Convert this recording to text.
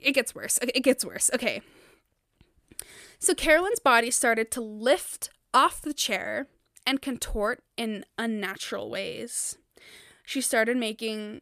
it gets worse. It gets worse. Okay. So, Carolyn's body started to lift off the chair and contort in unnatural ways. She started making